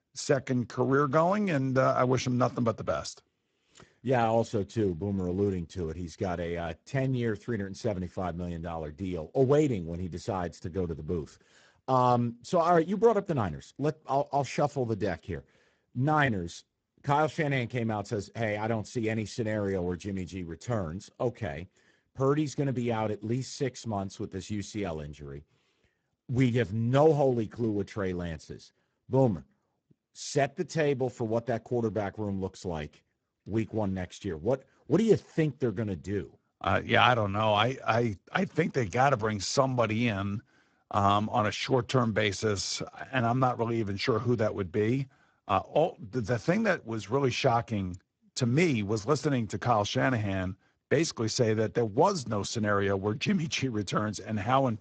second career going. And uh, I wish him nothing but the best. Yeah, also, too, Boomer alluding to it, he's got a 10 uh, year, $375 million deal awaiting when he decides to go to the booth. Um. So, all right. You brought up the Niners. Let I'll I'll shuffle the deck here. Niners. Kyle Shanahan came out says, "Hey, I don't see any scenario where Jimmy G returns." Okay, Purdy's going to be out at least six months with this UCL injury. We have no holy clue what Trey Lance's. Boomer, set the table for what that quarterback room looks like week one next year. What What do you think they're going to do? Uh, yeah, I don't know. I I I think they got to bring somebody in. Um, on a short-term basis, and I'm not really even sure who that would be. Uh, all the, the thing that was really shocking to me was listening to Kyle Shanahan basically say that there was no scenario where Jimmy G returns, and how